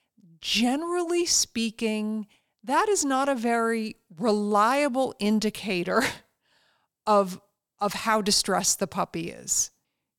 generally speaking that is not a very reliable indicator of, of how distressed the puppy is.